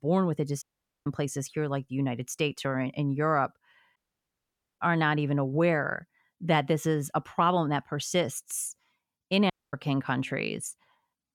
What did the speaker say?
with a disability in places here like the United States or in, in Europe, are not even aware that this is a problem that persists in African countries.